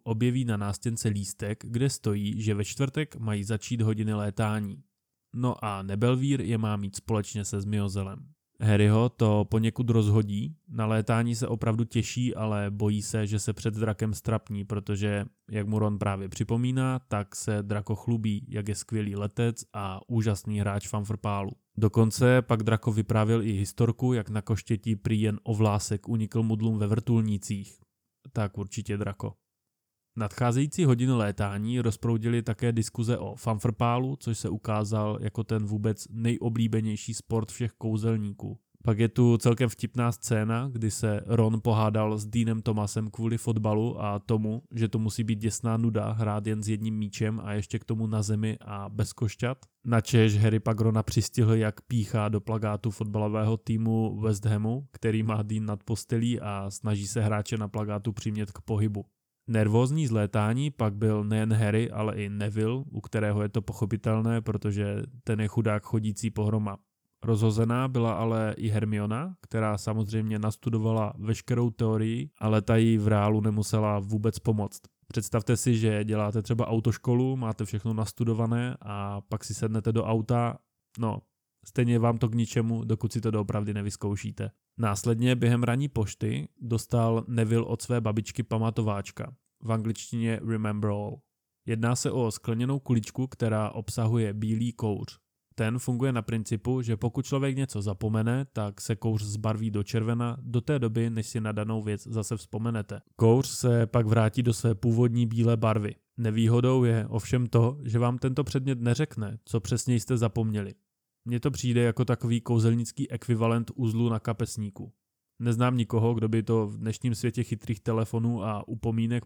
objeví na nástěnce lístek, kde stojí, že ve čtvrtek mají začít hodiny létání. No a Nebelvír je má mít společně se Miozelem. Harryho to poněkud rozhodí. Na létání se opravdu těší, ale bojí se, že se před drakem strapní, protože jak Muron právě připomíná, tak se drako chlubí, jak je skvělý letec a úžasný hráč v fanfrpálu. Dokonce pak Drako vyprávěl i historku, jak na Koštěti prý jen ovlásek unikl mudlům ve vrtulnících. Tak určitě drako. Nadcházející hodinu létání rozproudili také diskuze o fanfrpálu, což se ukázal jako ten vůbec nejoblíbenější sport všech kouzelníků. Pak je tu celkem vtipná scéna, kdy se Ron pohádal s Deanem Tomasem kvůli fotbalu a tomu, že to musí být děsná nuda hrát jen s jedním míčem a ještě k tomu na zemi a bez košťat. Načež Harry rona přistihl jak píchá do plagátu fotbalového týmu West Hamu, který má Dean nad postelí a snaží se hráče na plagátu přimět k pohybu. Nervózní zlétání pak byl nejen Harry, ale i Neville, u kterého je to pochopitelné, protože ten je chudák chodící pohroma. Rozhozená byla ale i Hermiona, která samozřejmě nastudovala veškerou teorii, ale ta jí v reálu nemusela vůbec pomoct. Představte si, že děláte třeba autoškolu, máte všechno nastudované a pak si sednete do auta, no, stejně vám to k ničemu, dokud si to doopravdy nevyzkoušíte. Následně během ranní pošty dostal Neville od své babičky pamatováčka v angličtině Remember All. Jedná se o skleněnou kuličku, která obsahuje bílý kouř. Ten funguje na principu, že pokud člověk něco zapomene, tak se kouř zbarví do červena do té doby, než si na danou věc zase vzpomenete. Kouř se pak vrátí do své původní bílé barvy. Nevýhodou je ovšem to, že vám tento předmět neřekne, co přesně jste zapomněli. Mně to přijde jako takový kouzelnický ekvivalent uzlu na kapesníku. Neznám nikoho, kdo by to v dnešním světě chytrých telefonů a upomínek